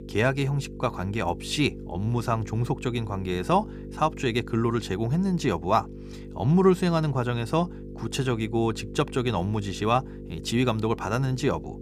계약의 형식과 관계없이 업무상 종속적인 관계에서 사업주에게 근로를 제공했는지 여부와 업무를 수행하는 과정에서 구체적이고 직접적인 업무 지시와 지휘 감독을 받았는지 여부,